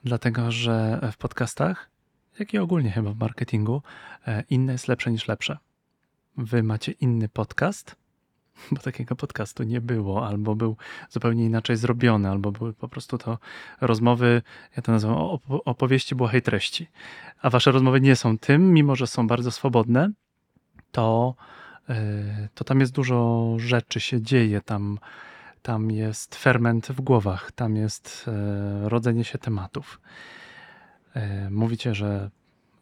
Dlatego, że w podcastach, jak i ogólnie chyba w marketingu, inne jest lepsze niż lepsze. Wy macie inny podcast, bo takiego podcastu nie było, albo był zupełnie inaczej zrobiony, albo były po prostu to rozmowy, ja to nazywam opowieści błahej treści. A Wasze rozmowy nie są tym, mimo że są bardzo swobodne. To, to tam jest dużo rzeczy się dzieje, tam, tam jest ferment w głowach, tam jest rodzenie się tematów. Mówicie, że